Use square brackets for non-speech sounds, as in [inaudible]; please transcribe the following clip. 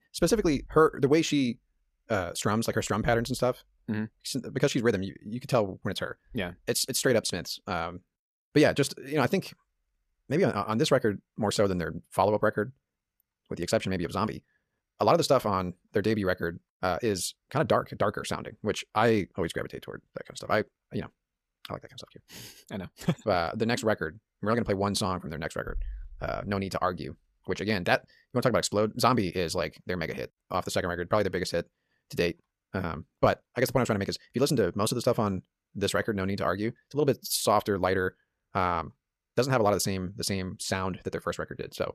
specifically her the way she uh strums, like her strum patterns and stuff, mm-hmm. because she's rhythm. You you could tell when it's her. Yeah, it's it's straight up Smiths. Um, but yeah, just you know, I think. Maybe on, on this record, more so than their follow up record, with the exception maybe of Zombie, a lot of the stuff on their debut record uh, is kind of dark, darker sounding, which I always gravitate toward that kind of stuff. I, you know, I like that kind of stuff, too. [laughs] I know. [laughs] uh, the next record, we're only going to play one song from their next record, uh, No Need to Argue, which again, that. You want to talk about explode zombie is like their mega hit off the second record, probably their biggest hit to date. Um, but I guess the point I was trying to make is if you listen to most of the stuff on this record, no need to argue. It's a little bit softer, lighter, um, doesn't have a lot of the same, the same sound that their first record did. So